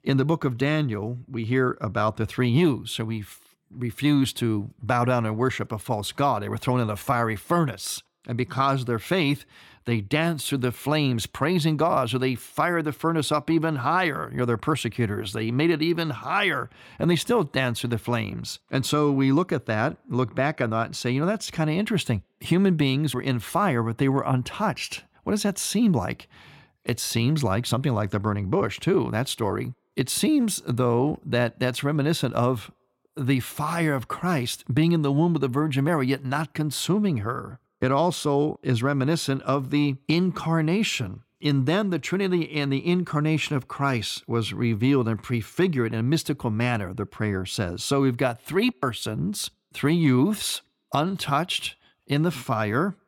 In the book of Daniel we hear about the three youths. So we refused to bow down and worship a false god they were thrown in a fiery furnace and because of their faith they danced through the flames praising god so they fired the furnace up even higher you know their persecutors they made it even higher and they still danced through the flames and so we look at that look back on that and say you know that's kind of interesting human beings were in fire but they were untouched what does that seem like it seems like something like the burning bush too that story it seems though that that's reminiscent of the fire of Christ being in the womb of the Virgin Mary, yet not consuming her. It also is reminiscent of the incarnation. In them, the Trinity and the incarnation of Christ was revealed and prefigured in a mystical manner, the prayer says. So we've got three persons, three youths, untouched in the fire,